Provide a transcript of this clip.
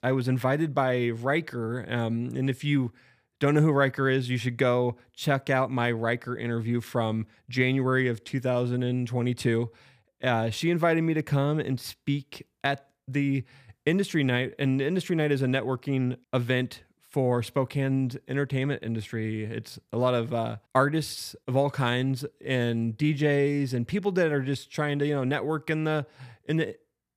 I was invited by Riker. Um, and if you don't know who Riker is, you should go check out my Riker interview from January of 2022. Uh, she invited me to come and speak at the Industry Night, and Industry Night is a networking event. For Spokane's entertainment industry, it's a lot of uh, artists of all kinds and DJs and people that are just trying to you know network in the in the